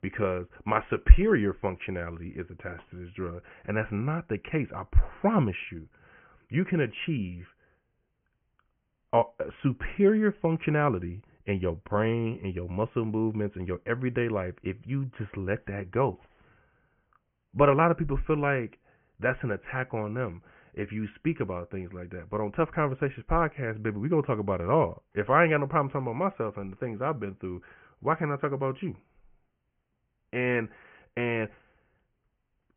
because my superior functionality is attached to this drug and that's not the case i promise you you can achieve a superior functionality in your brain in your muscle movements in your everyday life if you just let that go but a lot of people feel like that's an attack on them if you speak about things like that, but on tough conversations, podcast, baby, we're going to talk about it all. If I ain't got no problem talking about myself and the things I've been through, why can't I talk about you? And, and